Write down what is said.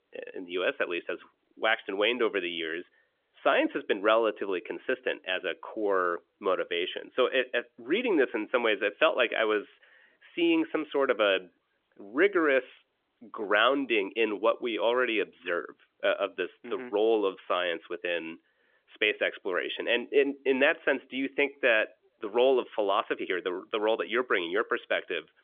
in the U.S. at least has Waxed and waned over the years, science has been relatively consistent as a core motivation. So, it, uh, reading this in some ways, it felt like I was seeing some sort of a rigorous grounding in what we already observe uh, of this mm-hmm. the role of science within space exploration. And in, in that sense, do you think that the role of philosophy here, the, the role that you're bringing, your perspective,